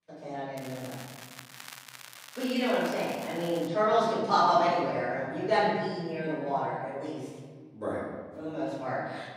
Okay, I didn't know that. But you know what I'm saying. I mean, turtles can pop up anywhere and you've got to be near the water, at least. Right. For the most part.